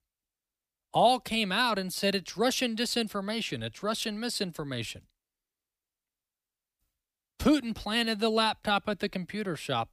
all came out and said it's Russian disinformation, it's Russian misinformation. Putin planted the laptop at the computer shop.